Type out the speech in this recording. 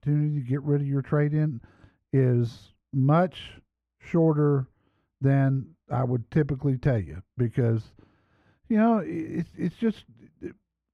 to get rid of your trade in is much shorter than I would typically tell you because. You know, it's it's just